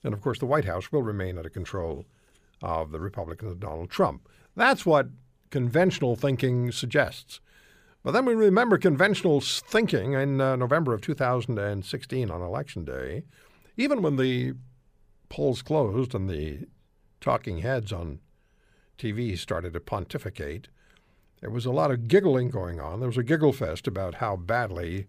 And of course, the White House will remain under control of the Republicans of Donald Trump. That's what conventional thinking suggests. But then we remember conventional thinking in uh, November of 2016 on Election Day. Even when the polls closed and the talking heads on TV started to pontificate, there was a lot of giggling going on. There was a giggle fest about how badly.